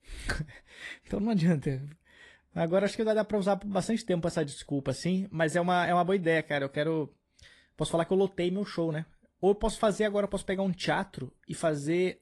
então não adianta agora acho que dá para usar por bastante tempo essa desculpa assim mas é uma é uma boa ideia cara eu quero posso falar que eu lotei meu show né ou eu posso fazer agora eu posso pegar um teatro e fazer